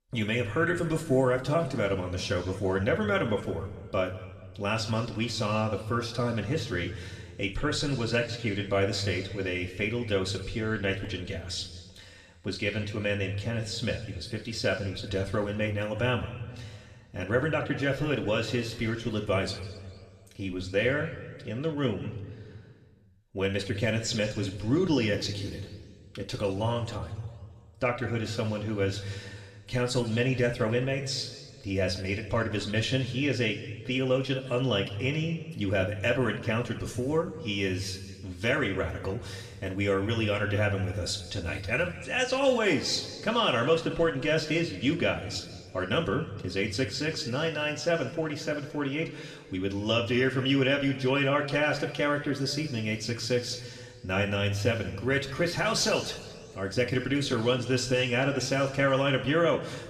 you may have heard of him before i've talked about him on the show before never met him before but last month we saw the first time in history a person was executed by the state with a fatal dose of pure nitrogen gas it was given to a man named kenneth smith he was fifty seven he was a death row inmate in alabama and reverend doctor jeff hood was his spiritual advisor he was there. In the room when Mr. Kenneth Smith was brutally executed. It took a long time. Dr. Hood is someone who has counseled many death row inmates. He has made it part of his mission. He is a theologian unlike any you have ever encountered before. He is very radical, and we are really honored to have him with us tonight. And as always, come on, our most important guest is you guys. Our number is 866-997-4748. We would love to hear from you and have you join our cast of characters this evening. 866-997-GRIT. Chris Hauselt, our executive producer, runs this thing out of the South Carolina Bureau.